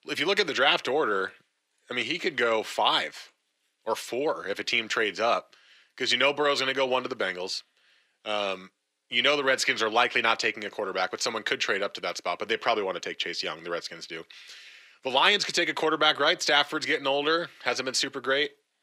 if you look at the draft order, I mean, he could go five or four if a team trades up because you know burrow's going to go one to the bengals um, you know the redskins are likely not taking a quarterback but someone could trade up to that spot but they probably want to take chase young the redskins do the lions could take a quarterback right stafford's getting older hasn't been super great uh,